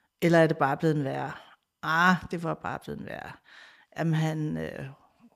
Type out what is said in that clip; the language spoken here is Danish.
eller er det bare blevet en værre? Ah, ja, det var bare blevet en værre. Jamen, han